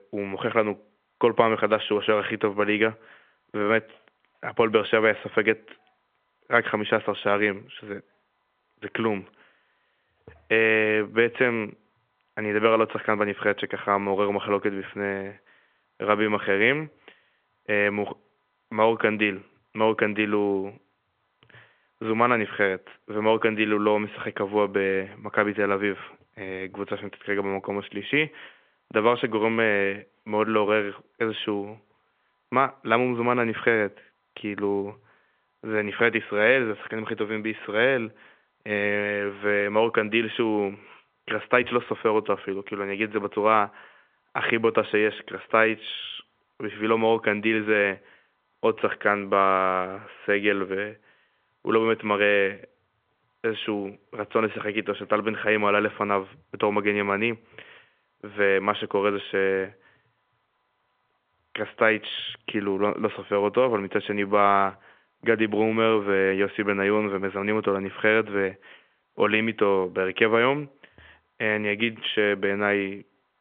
מוכיח לנו כל פעם מחדש שהוא השער הכי טוב בליגה ובאמת הפועל באר שבע יספגת רק 15 שערים שזה כלום. Uh, בעצם אני אדבר על עוד שחקן בנבחרת שככה מעורר מחלוקת בפני רבים אחרים. Uh, מוכ... מאור קנדיל, מאור קנדיל הוא זומן הנבחרת ומאור קנדיל הוא לא משחק קבוע במכבי תל אביב. קבוצה שנמצאת כרגע במקום השלישי, דבר שגורם מאוד לעורר איזשהו... מה? למה הוא מזומן לנבחרת? כאילו, זה נבחרת ישראל, זה השחקנים הכי טובים בישראל, ומאור קנדיל שהוא קרסטייץ' לא סופר אותו אפילו, כאילו אני אגיד את זה בצורה הכי בוטה שיש קרסטייץ', בשבילו מאור קנדיל זה עוד שחקן בסגל והוא לא באמת מראה... איזשהו רצון לשחק איתו, שטל בן חיים עלה לפניו בתור מגן ימני. ומה שקורה זה ש... קסטייץ' כאילו לא, לא סופר אותו, אבל מצד שני בא גדי ברומר ויוסי בניון, ומזמנים אותו לנבחרת, ועולים איתו בהרכב היום. אני אגיד שבעיניי